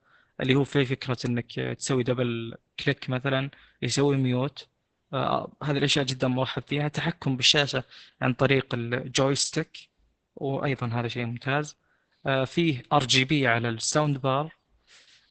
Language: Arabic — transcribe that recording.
اللي هو في فكرة انك تسوي دبل كليك مثلا يسوي ميوت آه، هذه الاشياء جدا مرحب فيها تحكم بالشاشة عن طريق الجويستيك وايضا هذا شيء ممتاز آه، فيه ار جي بي على الساوند بار